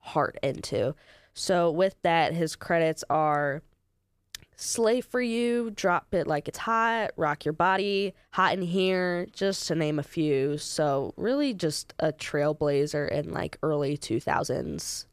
heart into. So with that his credits are Slay for You, Drop It Like It's Hot, Rock Your Body, Hot in Here, just to name a few. So really just a trailblazer in like early 2000s